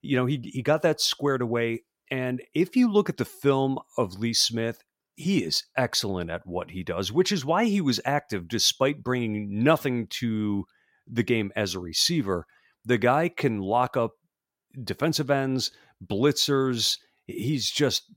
you know he he got that squared away and if you look at the film of Lee Smith he is excellent at what he does which is why he was active despite bringing nothing to the game as a receiver the guy can lock up defensive ends blitzers he's just